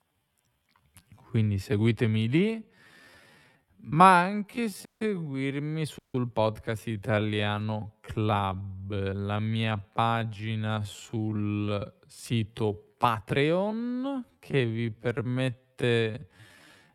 quindi seguitemi lì ma anche seguirmi sul podcast italiano Club la mia pagina sul sito Patreon che vi permette...